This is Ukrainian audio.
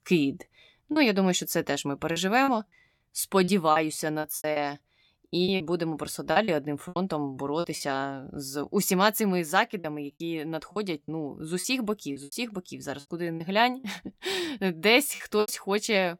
Ну я думаю, що це теж ми переживемо. Сподіваюся на це. І будемо просто далі одним фронтом боротися з усіма цими закидами, які надходять ну з усіх боків, з усіх боків, зараз куди не глянь, десь хтось хоче